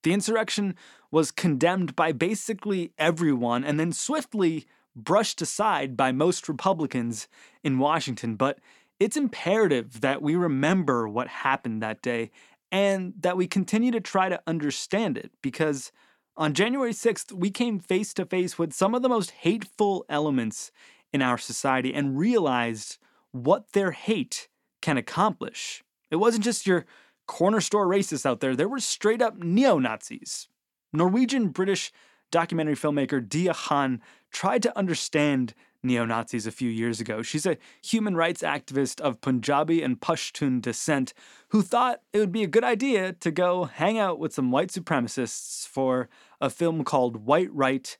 The insurrection was condemned by basically everyone and then swiftly brushed aside by most Republicans in Washington. But it's imperative that we remember what happened that day and that we continue to try to understand it because. On January 6th, we came face to face with some of the most hateful elements in our society and realized what their hate can accomplish. It wasn't just your corner store racists out there, there were straight up neo Nazis. Norwegian British documentary filmmaker Dia Hahn tried to understand. Neo Nazis a few years ago. She's a human rights activist of Punjabi and Pashtun descent who thought it would be a good idea to go hang out with some white supremacists for a film called White Right